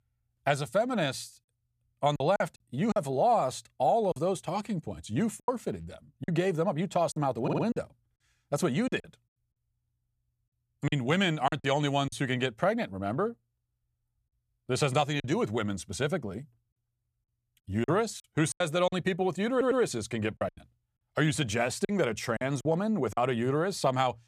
As a feminist on the left, you have lost all of those talking points. You forfeited them. You gave them up. You tossed them out the window. That's what you did. I mean, women aren't the only ones who can get pregnant, remember? This has nothing to do with women specifically. Uterus? Who says that only people with uteruses can get pregnant? Are you suggesting that a trans woman without a uterus somehow